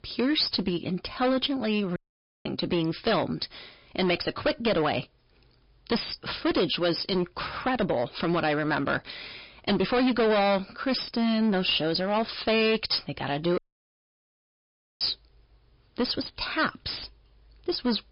to be intelligently reacting to being filmed. And makes a quick getaway. This footage was incredible from what I remember. And before you go all, Kristen, those shows are all faked. They gotta do it dudes. This was taps. This was